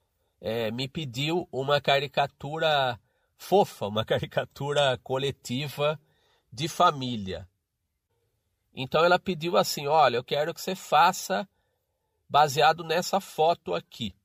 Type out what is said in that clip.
é, me pediu uma caricatura fofa uma caricatura coletiva de família então ela pediu assim olha eu quero que você faça baseado nessa foto aqui